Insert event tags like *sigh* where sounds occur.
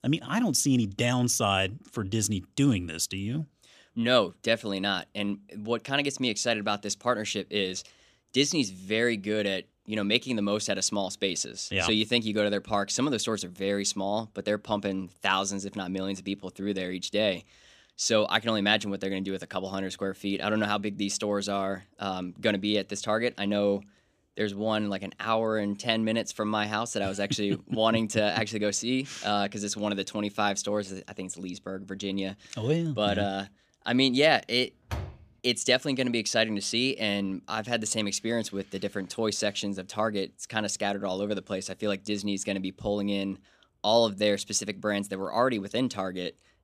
I mean I don't see any downside for Disney doing this, do you? No, definitely not. And what kind of gets me excited about this partnership is Disney's very good at you know making the most out of small spaces. Yeah. So you think you go to their parks, some of the stores are very small, but they're pumping thousands if not millions of people through there each day. So I can only imagine what they're going to do with a couple hundred square feet. I don't know how big these stores are um, going to be at this Target. I know there's one like an hour and 10 minutes from my house that I was actually *laughs* wanting to actually go see uh, cuz it's one of the 25 stores I think it's Leesburg, Virginia. Oh yeah. But yeah. uh I mean, yeah, it it's definitely going to be exciting to see, and I've had the same experience with the different toy sections of Target. It's kind of scattered all over the place. I feel like Disney's going to be pulling in all of their specific brands that were already within Target